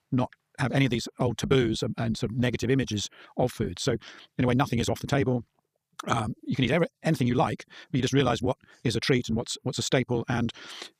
not have any of these old taboos and, and sort of negative images of food. So, in a way, nothing is off the table. Um, you can eat ever anything you like, but you just realise what is a treat and what's what's a staple, and